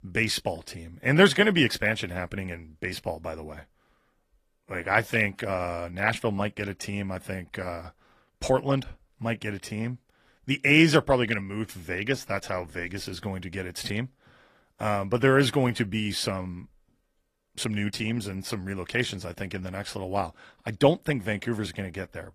baseball team? And there's going to be expansion happening in baseball, by the way. Like I think uh, Nashville might get a team. I think uh, Portland might get a team. The A's are probably going to move to Vegas. That's how Vegas is going to get its team. Uh, but there is going to be some. Some new teams and some relocations, I think, in the next little while. I don't think Vancouver's going to get there,